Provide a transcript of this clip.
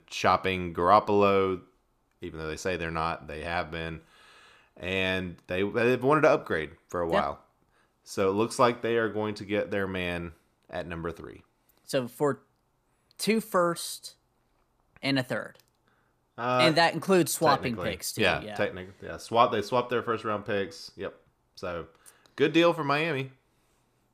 shopping Garoppolo, even though they say they're not. They have been, and they they've wanted to upgrade for a while. Yep. So it looks like they are going to get their man at number three. So for two first and a third, uh, and that includes swapping picks. Too. Yeah, yeah. technically, yeah. Swap they swapped their first round picks. Yep. So good deal for Miami